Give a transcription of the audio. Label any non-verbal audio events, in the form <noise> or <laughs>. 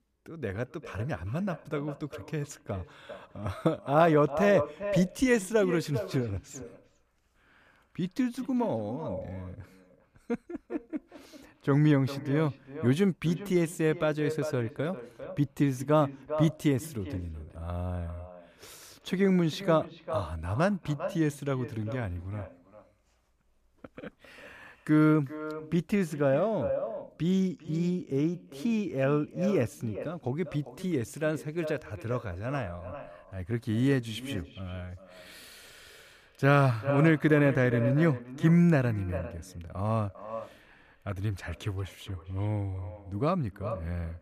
내가 또 발음이 안 맞나쁘다고 또 그렇게 했을까. 아, 아, 여태 BTS라고 그러시는 줄 알았어. 요 비틀즈구먼, 예. <laughs> 정미영 씨도요, 요즘 BTS에 빠져있어서 할까요? 비틀즈가 BTS로 들리는, 아유. 최경문 씨가, 아, 나만 BTS라고 들은 게 아니구나. <laughs> 그, BTS 가요, BEATLES 니까, 거기 에 b t s 는세 글자 다 들어가잖아요. 아 그렇게 이해해 주십시오. <laughs> 자, 오늘 그대의다이어는요 김나라님의 얘기였습니다. 아, 아드님 아잘 키워보십시오. 누가 합니까? 예.